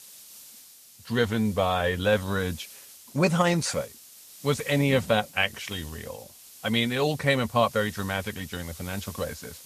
driven by leverage. With hindsight, was any of that actually real? I mean, it all came apart very dramatically during the financial crisis,